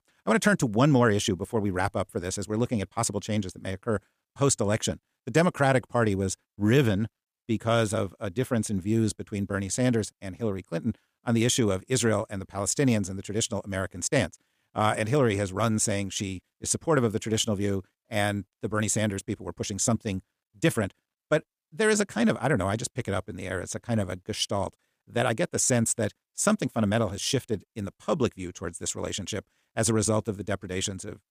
I want to turn to one more issue before we wrap up for this, as we're looking at possible changes that may occur post election. The Democratic Party was riven because of a difference in views between Bernie Sanders and Hillary Clinton on the issue of Israel and the Palestinians and the traditional American stance. Uh, and Hillary has run saying she is supportive of the traditional view and the bernie sanders people were pushing something different but there is a kind of i don't know i just pick it up in the air it's a kind of a gestalt that i get the sense that something fundamental has shifted in the public view towards this relationship as a result of the depredations of